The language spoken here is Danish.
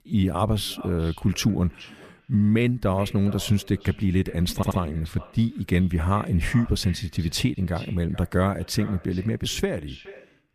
i arbejdskulturen. Men der er også nogen, der synes, det kan blive lidt anstrengende, fordi igen, vi har en hypersensitivitet engang imellem, der gør, at tingene bliver lidt mere besværlige.